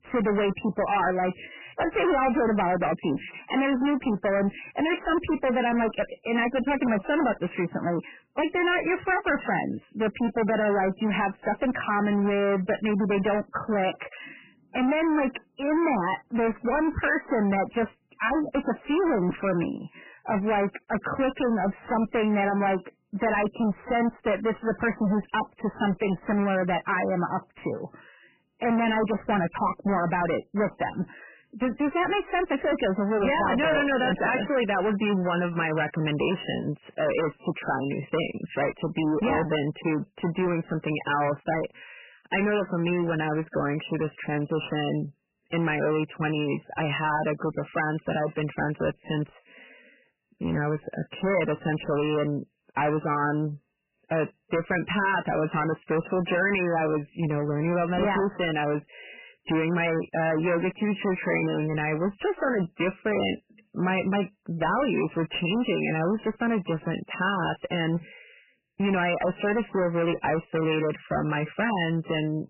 to the way people are like let's say we all joined a volleyball team and there's new people and and there's some people that I'm like and I've been talking to my son about this recently like they're not your forever friends they're people that are like you have stuff in common with but maybe they don't click and then like in that there's one person that just i it's a feeling for me of like a clicking of something that i'm like that i can sense that this is a person who's up to something similar that i am up to and then i just want to talk more about it with them does does that make sense i feel like that was a really yeah no no no answer. that's actually that would be one of my recommendations uh, is to try new things right to be yeah. open to to doing something else i i know that for me when i was going through this transition in my early 20s i had a group of friends that i'd been friends with since you know i was a kid essentially and i was on a different path i was on a spiritual journey i was you know learning about meditation yeah. i was doing my uh, yoga teacher training and i was just on a different my my values were changing and i was just on a different path and you know I, I started to feel really isolated from my friends and